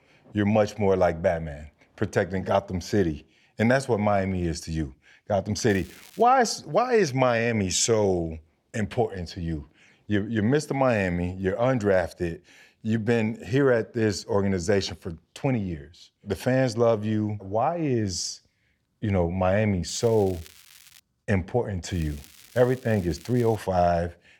you're much more like Batman, protecting Gotham City. And that's what Miami is to you, Gotham City. Why is, why is Miami so important to you? you? You're Mr. Miami, you're undrafted, you've been here at this organization for 20 years. The fans love you. Why is, you know, Miami so important to you? Everything is 305